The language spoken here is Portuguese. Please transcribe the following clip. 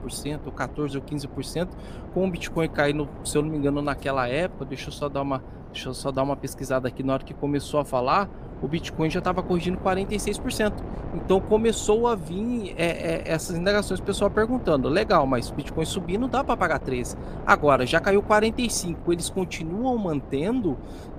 ou 14% ou 15% com o Bitcoin caindo, se eu não me engano, naquela época? Deixa eu só dar uma, deixa eu só dar uma pesquisada aqui na hora que começou a falar. O Bitcoin já estava corrigindo 46%, então começou a vir é, é, essas o Pessoal perguntando: legal, mas Bitcoin subindo dá para pagar 13? Agora já caiu 45, eles continuam mantendo,